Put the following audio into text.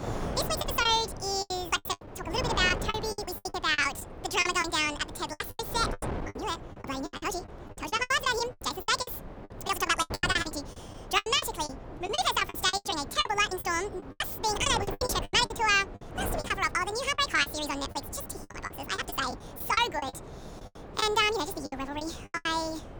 This week's episode is, like I said, we... Talk a little bit about Toby. We speak about the drama going down at the Ted Lasso set. I knew it. I bloody knew it. I told you. I told you about my vibes about him. Jason Sudeikis. We also talk about Lady Gaga having to dramatically remove herself from stage during a terrible lightning storm, thus being unable to finish her Chromatica tour. What else do we cover off? Oh, the new Heartbreak High series on Netflix, just ticking all my boxes. I have to say, so good. And, um, you know, just the usual revelry. I